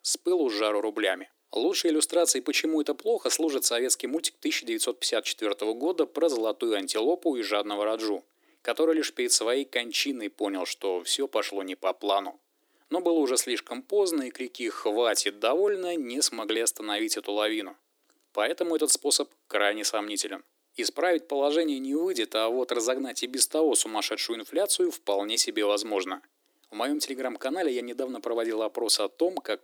с пылу с жару рублями. Лучшей иллюстрацией, почему это плохо, служит советский мультик 1954 года про золотую антилопу и жадного Раджу, который лишь перед своей кончиной понял, что все пошло не по плану. Но было уже слишком поздно, и крики ⁇ Хватит, довольно ⁇ не смогли остановить эту лавину. Поэтому этот способ крайне сомнителен. Исправить положение не выйдет, а вот разогнать и без того сумасшедшую инфляцию вполне себе возможно. В моем телеграм-канале я недавно проводил опрос о том,